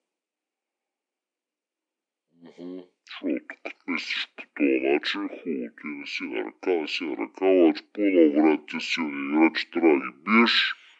Uh-huh. Защото като мислиш по този начин, хубавото ти не си на ръка, не си на ръка. обаче по ново време тези силни играчи трябва да ги биеш